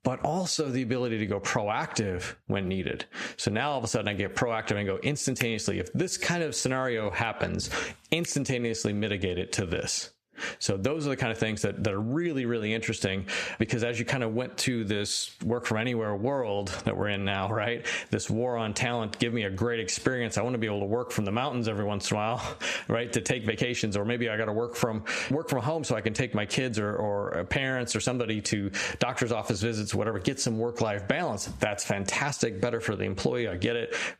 but also the ability to go proactive when needed. So now all of a sudden I get proactive and go instantaneously. If this kind of scenario happens, instantaneously mitigate it to this. So those are the kind of things that, that are really really interesting because as you kind of went to this work from anywhere world that we're in now, right? This war on talent give me a great experience. I want to be able to work from the mountains every once in a while, right? To take vacations or maybe I got to work from work from home so I can take my kids or or parents or somebody to doctor's office visits whatever get some work life balance. That's fantastic. Better for the employee. I get it.